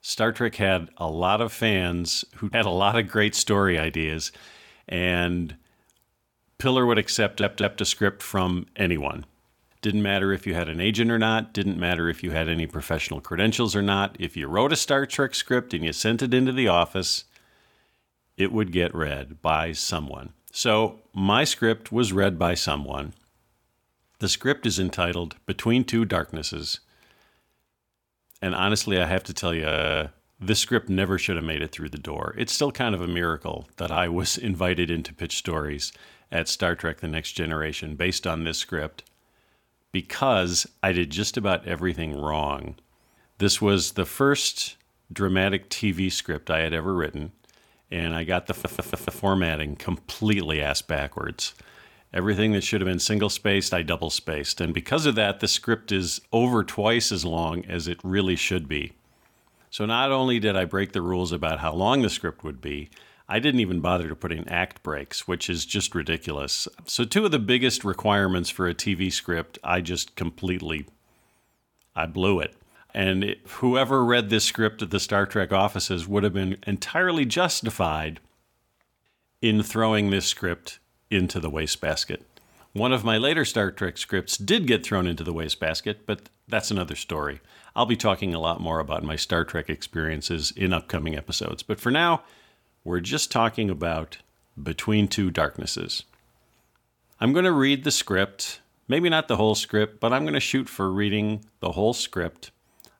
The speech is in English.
Star Trek had a lot of fans who had a lot of great story ideas, and Piller would accept a script from anyone. Didn't matter if you had an agent or not, didn't matter if you had any professional credentials or not. If you wrote a Star Trek script and you sent it into the office, it would get read by someone. So, my script was read by someone. The script is entitled Between Two Darknesses. And honestly, I have to tell you, this script never should have made it through the door. It's still kind of a miracle that I was invited into pitch stories at Star Trek The Next Generation based on this script because I did just about everything wrong. This was the first dramatic TV script I had ever written and i got the formatting completely ass backwards everything that should have been single spaced i double spaced and because of that the script is over twice as long as it really should be so not only did i break the rules about how long the script would be i didn't even bother to put in act breaks which is just ridiculous so two of the biggest requirements for a tv script i just completely i blew it and it, whoever read this script at the star trek offices would have been entirely justified in throwing this script into the wastebasket. One of my later Star Trek scripts did get thrown into the wastebasket, but that's another story. I'll be talking a lot more about my Star Trek experiences in upcoming episodes, but for now, we're just talking about Between Two Darknesses. I'm gonna read the script, maybe not the whole script, but I'm gonna shoot for reading the whole script.